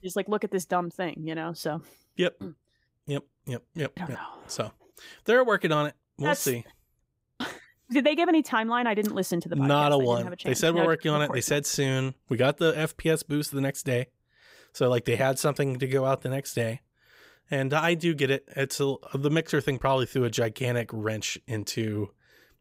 is like, look at this dumb thing, you know? So. Yep. Yep. Yep. Yep. I don't yep. Know. So they're working on it. We'll That's- see. Did they give any timeline? I didn't listen to the podcast. not a one. A they said we're working on it. They said soon. We got the FPS boost the next day, so like they had something to go out the next day. And I do get it. It's a, the mixer thing probably threw a gigantic wrench into